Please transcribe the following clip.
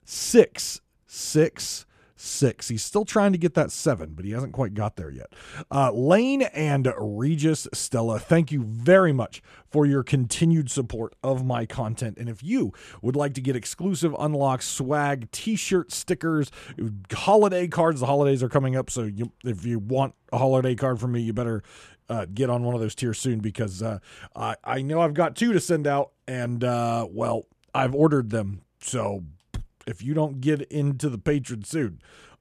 6 6 six he's still trying to get that seven but he hasn't quite got there yet uh lane and regis stella thank you very much for your continued support of my content and if you would like to get exclusive unlock swag t-shirt stickers holiday cards the holidays are coming up so you, if you want a holiday card from me you better uh, get on one of those tiers soon because uh I, I know i've got two to send out and uh well i've ordered them so if you don't get into the patron soon, uh,